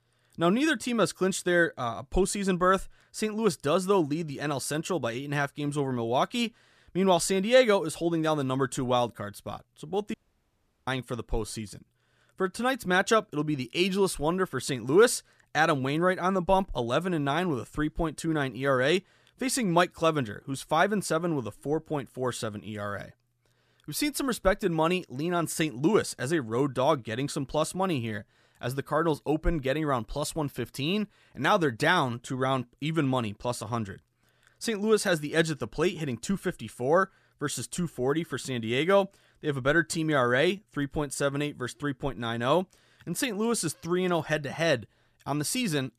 Now neither team has clinched their uh, postseason berth. St. Louis does, though, lead the NL Central by eight and a half games over Milwaukee meanwhile san diego is holding down the number two wildcard spot so both these vying for the postseason for tonight's matchup it'll be the ageless wonder for st louis adam wainwright on the bump 11 and 9 with a 3.29 era facing mike Clevenger, who's 5-7 with a 4.47 era we've seen some respected money lean on st louis as a road dog getting some plus money here as the cardinals open getting around plus 115 and now they're down to round even money plus 100 St. Louis has the edge at the plate, hitting 254 versus 240 for San Diego. They have a better team ERA, 3.78 versus 3.90. And St. Louis is 3 0 head to head on the season